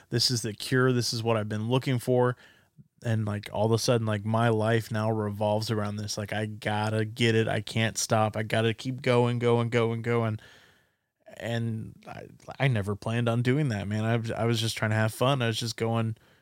this is the cure this is what i've been looking for and like all of a sudden like my life now revolves around this like i got to get it i can't stop i got to keep going going going going and I, I never planned on doing that, man. i I was just trying to have fun. I was just going,